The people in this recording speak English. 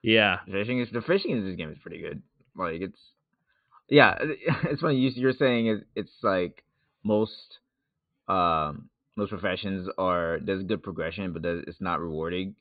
yeah fishing is the fishing in this game is pretty good like it's yeah it's funny you you're saying it's like most um most professions are, there's good progression, but it's not rewarding,